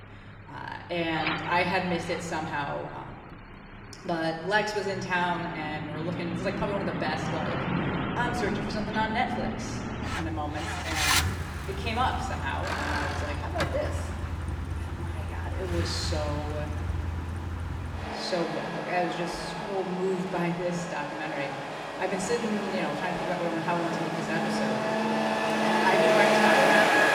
uh, and i had missed it somehow um, but lex was in town and we were looking this is like probably one of the best like i'm searching for something on netflix kind of moments and it came up somehow and i was like how about this and my god it was so so good like i was just so moved by this documentary i've been sitting you know trying to think about what I want, how i want to make this episode and I've been wearing this cowboy hat